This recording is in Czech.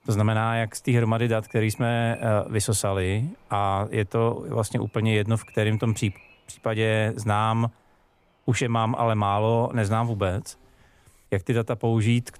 To znamená, jak z té hromady dat, který jsme vysosali, a je to vlastně úplně jedno, v kterém tom případě znám, už je mám, ale málo, neznám vůbec, jak ty data použít k